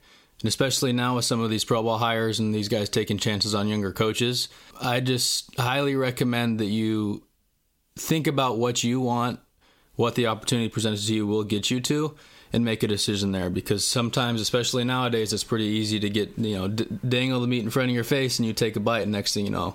And especially now with some of these Pro ball hires and these guys taking chances on younger coaches, I just highly recommend that you think about what you want, what the opportunity presented to you will get you to, and make a decision there. Because sometimes, especially nowadays, it's pretty easy to get you know d- dangle the meat in front of your face and you take a bite. And next thing you know,